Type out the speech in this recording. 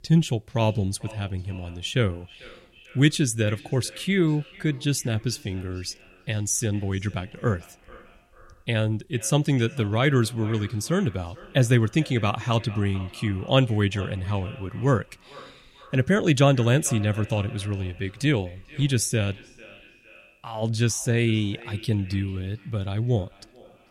problems with having him on the show which is that, of course, Q could just snap his fingers and send Voyager back to Earth. And it's something that the writers were really concerned about as they were thinking about how to bring Q on Voyager and how it would work. And apparently, John Delancey never thought it was really a big deal. He just said, I'll just say I can do it, but I won't.